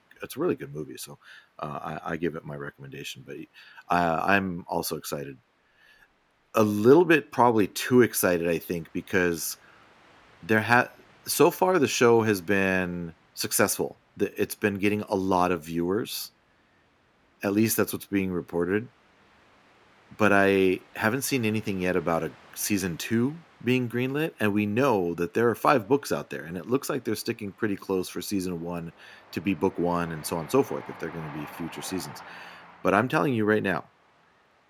it's a really good movie. So uh, I, I give it my recommendation. But I, I'm also excited a little bit probably too excited i think because there ha- so far the show has been successful it's been getting a lot of viewers at least that's what's being reported but i haven't seen anything yet about a season 2 being greenlit and we know that there are 5 books out there and it looks like they're sticking pretty close for season 1 to be book 1 and so on and so forth if they're going to be future seasons but i'm telling you right now